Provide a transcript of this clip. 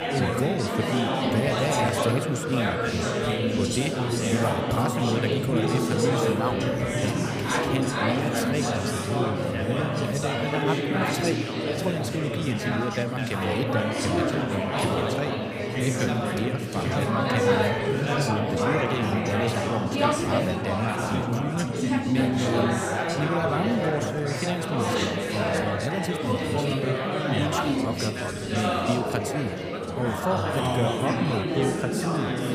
i går, fordi hvad, hvad er status egentlig på, på det? Det var et pressemøde, der gik under det famøse navn, der hedder Danmark kan mere tre. Altså det er jo, jeg ved ikke, hvad, det, har er, er, vi kun har haft tre? Jeg tror, det er en trilogi indtil videre. Danmark kan mere et, Danmark kan mere to, Danmark kan mere tre. Vi har ikke hørt mere fra Danmark kan mere siden den nye regering er blevet dannet, så det var måske bare, hvad Danmark de kunne. Men øhm, Nikolaj Vammen vores øh, finansminister øh, på daværende tidspunkt, og også i dag, ønskede at gøre op med biokratiet Og for at gøre op med byråkratiet,